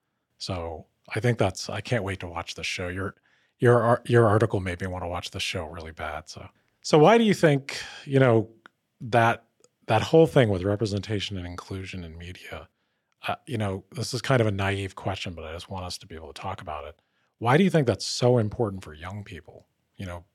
so I think that's I can't wait to watch the show your your your article made me want to watch the show really bad so so why do you think you know that that whole thing with representation and inclusion in media uh, you know this is kind of a naive question but I just want us to be able to talk about it why do you think that's so important for young people you know